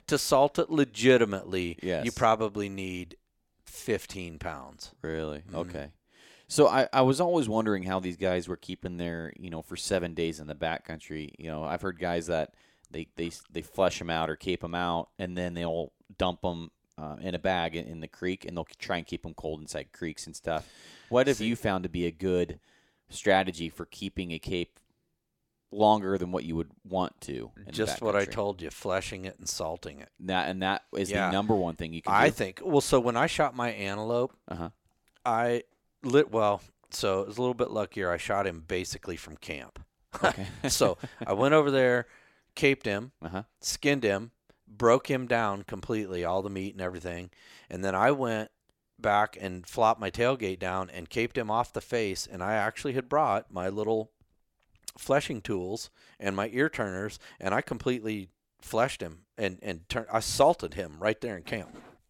to salt it legitimately yes. you probably need 15 pounds really mm-hmm. okay so I, I was always wondering how these guys were keeping their you know for seven days in the backcountry you know i've heard guys that they they, they flush them out or cape them out and then they'll dump them uh, in a bag in, in the creek and they'll try and keep them cold inside creeks and stuff what have See, you found to be a good strategy for keeping a cape Longer than what you would want to. In Just fat what country. I told you, fleshing it and salting it. Now, and that is yeah. the number one thing you can do. I think. Well, so when I shot my antelope, uh-huh. I lit, well, so it was a little bit luckier. I shot him basically from camp. Okay. so I went over there, caped him, uh-huh. skinned him, broke him down completely, all the meat and everything. And then I went back and flopped my tailgate down and caped him off the face. And I actually had brought my little. Fleshing tools and my ear turners, and I completely fleshed him, and and turn, I salted him right there in camp,